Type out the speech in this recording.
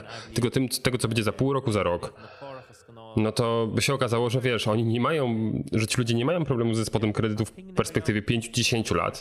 tylko tym, tego, co będzie za pół roku, za rok. No to by się okazało, że wiesz, oni nie mają, że ci ludzie nie mają problemu ze spotem kredytów w perspektywie 5-10 lat.